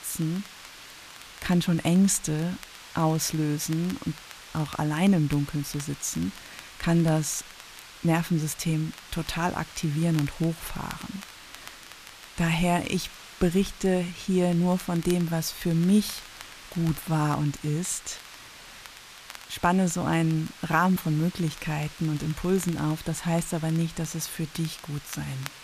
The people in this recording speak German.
kann schon Ängste auslösen und auch allein im Dunkeln zu sitzen, kann das Nervensystem total aktivieren und hochfahren. Daher, ich berichte hier nur von dem, was für mich gut war und ist, spanne so einen Rahmen von Möglichkeiten und Impulsen auf, das heißt aber nicht, dass es für dich gut sein